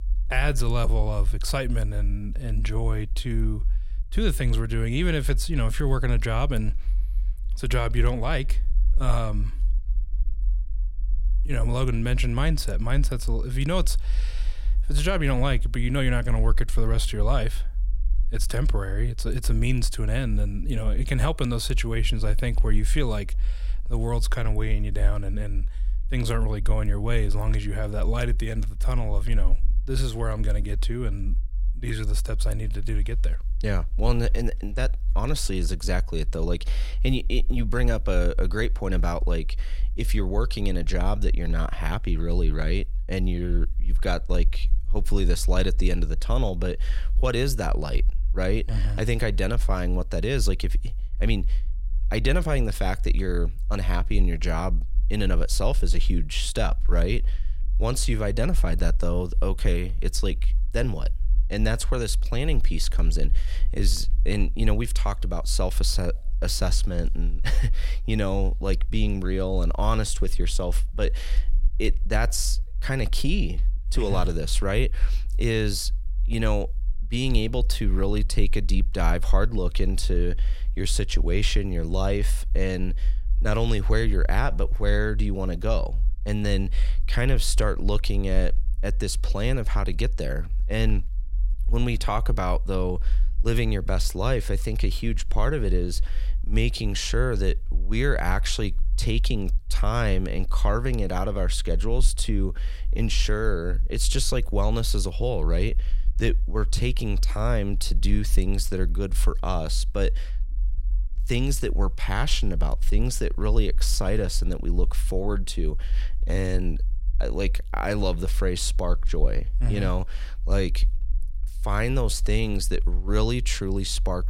adds a level of excitement and, and joy to to the things we're doing even if it's you know if you're working a job and it's a job you don't like um, you know morgan mentioned mindset mindsets a, if you know it's if it's a job you don't like but you know you're not going to work it for the rest of your life it's temporary. It's a, it's a means to an end, and you know it can help in those situations. I think where you feel like the world's kind of weighing you down, and, and things aren't really going your way. As long as you have that light at the end of the tunnel, of you know this is where I'm going to get to, and these are the steps I need to do to get there. Yeah. Well, and the, and, the, and that honestly is exactly it, though. Like, and you it, you bring up a, a great point about like if you're working in a job that you're not happy, really, right? And you're you've got like hopefully this light at the end of the tunnel, but what is that light? Right. Uh-huh. I think identifying what that is, like if, I mean, identifying the fact that you're unhappy in your job in and of itself is a huge step. Right. Once you've identified that though, okay, it's like, then what? And that's where this planning piece comes in is, and, you know, we've talked about self assessment and, you know, like being real and honest with yourself, but it that's kind of key to a yeah. lot of this, right? Is, you know, being able to really take a deep dive hard look into your situation, your life and not only where you're at but where do you want to go and then kind of start looking at at this plan of how to get there. And when we talk about though living your best life, I think a huge part of it is making sure that we're actually taking time and carving it out of our schedules to ensure it's just like wellness as a whole, right? That we're taking time to do things that are good for us, but things that we're passionate about, things that really excite us and that we look forward to. And I, like, I love the phrase spark joy, mm-hmm. you know, like find those things that really, truly spark